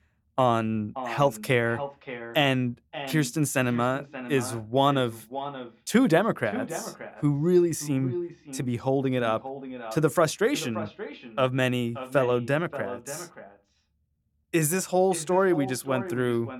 on health care. And Kirsten Sinema is one of two Democrats who really seem to be holding it up to the frustration of many fellow Democrats. Is this whole story we just went through